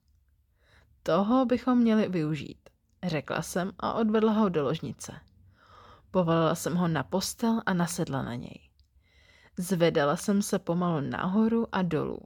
Toho bychom měli využít, řekla jsem a odvedla ho do ložnice. Povalila jsem ho na postel a nasedla na něj. Zvedala jsem se pomalu nahoru a dolů